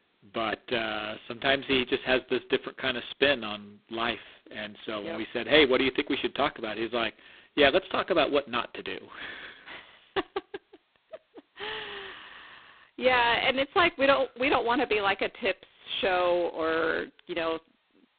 But uh, sometimes he just has this different kind of spin on life. And so yep. when we said, "Hey, what do you think we should talk about?" He's like, "Yeah, let's talk about what not to do." yeah and it's like we don't we don't want to be like a tips show or you know